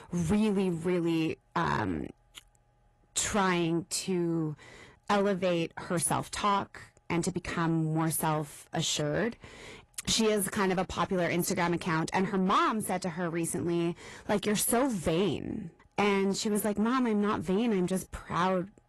really, really um, trying to elevate her self talk and to become more self-assured she is kind of a popular instagram account and her mom said to her recently like you're so vain and she was like mom i'm not vain i'm just proud